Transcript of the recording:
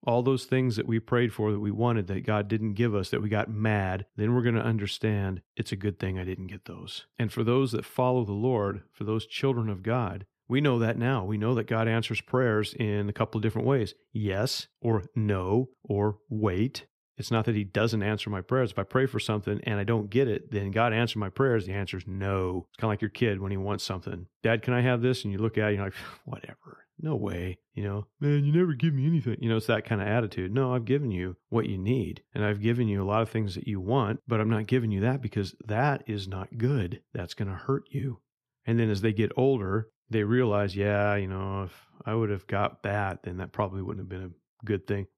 All those things that we prayed for that we wanted that God didn't give us, that we got mad, then we're going to understand it's a good thing I didn't get those. And for those that follow the Lord, for those children of God, we know that now. We know that God answers prayers in a couple of different ways yes, or no, or wait. It's not that he doesn't answer my prayers. If I pray for something and I don't get it, then God answered my prayers. The answer is no. It's kind of like your kid when he wants something. Dad, can I have this? And you look at it, you're like, whatever, no way, you know, man, you never give me anything. You know, it's that kind of attitude. No, I've given you what you need and I've given you a lot of things that you want, but I'm not giving you that because that is not good. That's going to hurt you. And then as they get older, they realize, yeah, you know, if I would have got that, then that probably wouldn't have been a... Good thing.